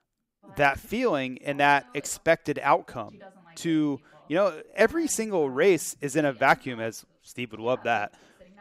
that feeling and that expected outcome. To, you know, every single race is in a vacuum, as Steve would love that.